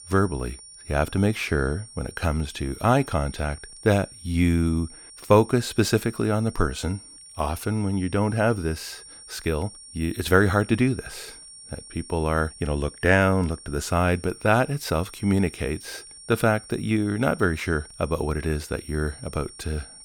verbally. So you have to make sure when it comes to eye contact that you focus specifically on the person. Often, when you don't have this skill, you, it's very hard to do this. That people are, you know, look down, look to the side, but that itself communicates the fact that you're not very sure about what it is that you're about to,